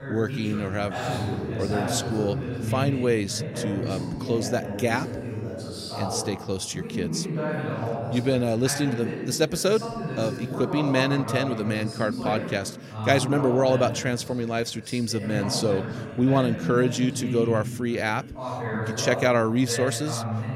working or have uh, or they're in school find ways to uh, close that gap and stay close to your kids You've been uh, listening to the, this episode of Equipping Men in 10 with a Man Card podcast. Guys, remember, we're all about transforming lives through teams of men. So we want to encourage you to go to our free app, g- check out our resources,